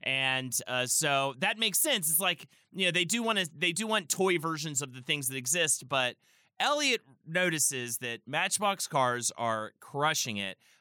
and uh, so that makes sense it's like you know they do want to they do want toy versions of the things that exist but Elliot notices that Matchbox cars are crushing it,